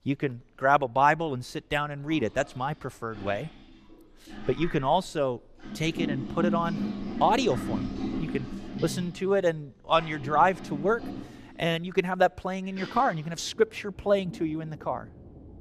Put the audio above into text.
You can grab a Bible and sit down and read it. That's my preferred way but you can also take it and put it on audio form you can listen to it and on your drive to work and you can have that playing in your car and you can have scripture playing to you in the car